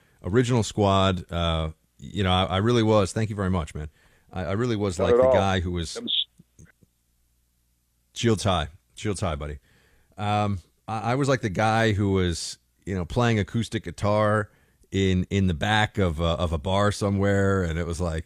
original squad uh, you know I, I really was thank you very much man I, I really was Not like the all. guy who was chill was... high. chill high, buddy um, I, I was like the guy who was you know playing acoustic guitar. In, in the back of a, of a bar somewhere. And it was